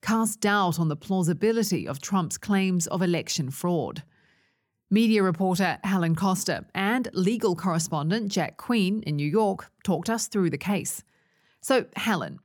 cast doubt on the plausibility of Trump's claims of election fraud. Media reporter Helen Costa and legal correspondent Jack Queen in New York talked us through the case. So, Helen,